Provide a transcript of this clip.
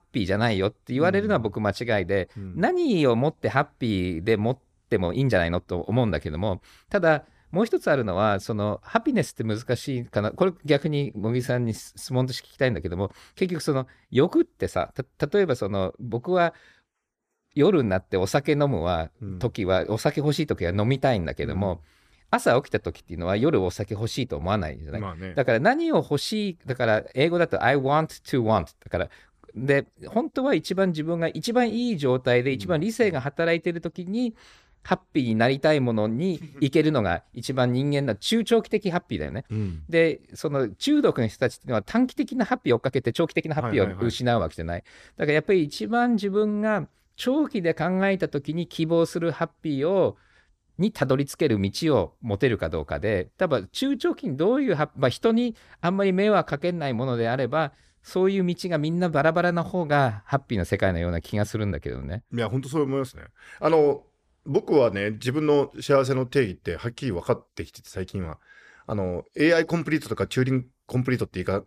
ピーじゃないよって言われるのは僕間違いで、うんうん、何を持ってハッピーで持ってもいいんじゃないのと思うんだけども、ただ、もう一つあるのは、そのハピネスって難しいかな、これ逆にモ木さんに質問として聞きたいんだけども、結局その欲ってさ、例えばその僕は夜になってお酒飲むは時は、うん、お酒欲しい時は飲みたいんだけども、うん、朝起きた時っていうのは夜お酒欲しいと思わないじゃない、まあね。だから何を欲しい、だから英語だと I want to want だから、で、本当は一番自分が一番いい状態で、一番理性が働いている時に、うんうんハッピーになりたいものに行けるのが一番人間な 中長期的ハッピーだよね、うん。で、その中毒の人たちっていうのは短期的なハッピーを追っかけて長期的なハッピーを失うわけじゃない。はいはいはい、だからやっぱり一番自分が長期で考えた時に希望するハッピーをにたどり着ける道を持てるかどうかで、多分中長期にどういうハッピー、まあ、人にあんまり迷惑かけないものであれば、そういう道がみんなバラバラの方がハッピーな世界のような気がするんだけどね。いや、本当そう思いますね。あの、僕はね、自分の幸せの定義って、はっきり分かってきてて、最近は。あの、AI コンプリートとかチューリングコンプリートっていか